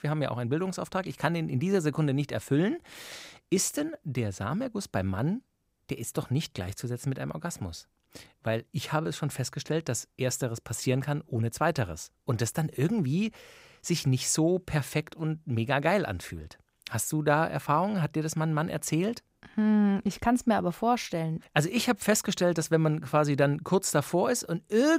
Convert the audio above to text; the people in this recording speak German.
wir haben ja auch einen Bildungsauftrag, ich kann den in dieser Sekunde nicht erfüllen, ist denn der Samerguss beim Mann, der ist doch nicht gleichzusetzen mit einem Orgasmus. Weil ich habe es schon festgestellt, dass ersteres passieren kann ohne zweiteres. Und das dann irgendwie sich nicht so perfekt und mega geil anfühlt. Hast du da Erfahrungen? Hat dir das Mann Mann erzählt? Ich kann es mir aber vorstellen. Also ich habe festgestellt, dass wenn man quasi dann kurz davor ist und